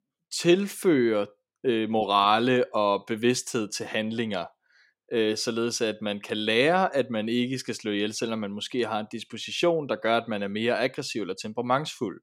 tilføre øh, morale og bevidsthed til handlinger. Øh, således at man kan lære, at man ikke skal slå ihjel, selvom man måske har en disposition, der gør, at man er mere aggressiv eller temperamentsfuld.